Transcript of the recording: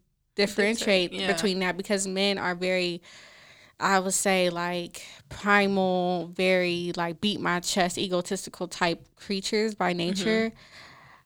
differentiate yeah. between that because men are very i would say like primal very like beat my chest egotistical type creatures by nature